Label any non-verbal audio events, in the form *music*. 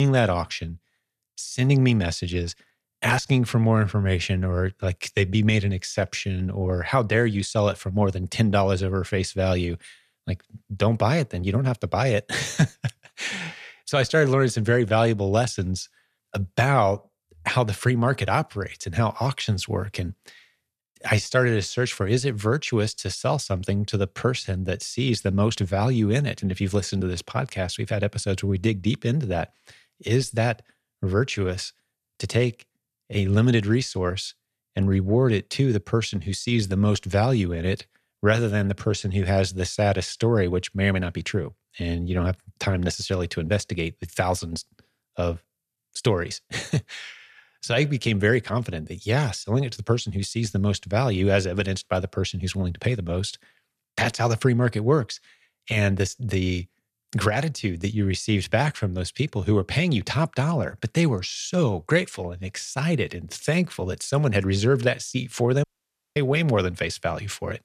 that auction sending me messages asking for more information or like they'd be made an exception or how dare you sell it for more than 10 dollars over face value like don't buy it then you don't have to buy it *laughs* so i started learning some very valuable lessons about how the free market operates and how auctions work and I started a search for is it virtuous to sell something to the person that sees the most value in it? And if you've listened to this podcast, we've had episodes where we dig deep into that. Is that virtuous to take a limited resource and reward it to the person who sees the most value in it rather than the person who has the saddest story, which may or may not be true? And you don't have time necessarily to investigate the thousands of stories. *laughs* So, I became very confident that, yeah, selling it to the person who sees the most value, as evidenced by the person who's willing to pay the most, that's how the free market works. And this, the gratitude that you received back from those people who were paying you top dollar, but they were so grateful and excited and thankful that someone had reserved that seat for them, pay way more than face value for it.